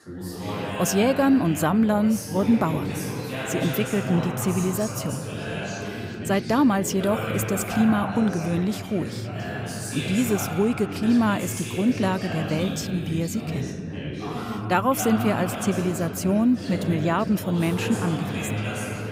Aus Jägern und Sammlern wurden Bauern. Sie entwickelten die Zivilisation. Seit damals jedoch ist das Klima ungewöhnlich ruhig. Und dieses ruhige Klima ist die Grundlage der Welt, wie wir sie kennen. Darauf sind wir als Zivilisation mit Milliarden von Menschen angewiesen.